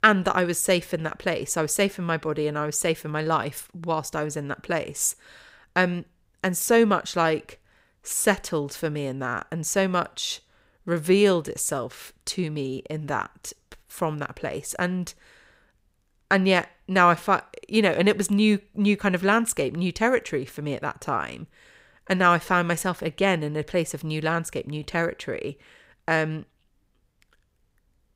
and that I was safe in that place. I was safe in my body and I was safe in my life whilst I was in that place. Um and so much like settled for me in that and so much revealed itself to me in that from that place and and yet now i find you know and it was new new kind of landscape new territory for me at that time and now i find myself again in a place of new landscape new territory um